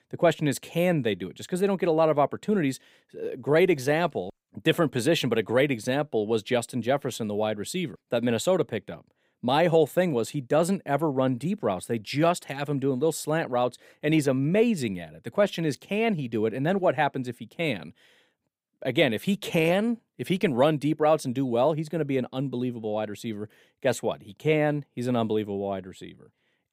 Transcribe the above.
The question is can they do it? Just because they don't get a lot of opportunities. Great example, different position, but a great example was Justin Jefferson, the wide receiver that Minnesota picked up. My whole thing was he doesn't ever run deep routes. They just have him doing little slant routes, and he's amazing at it. The question is can he do it? And then what happens if he can? Again, if he can, if he can run deep routes and do well, he's going to be an unbelievable wide receiver. Guess what? He can. He's an unbelievable wide receiver.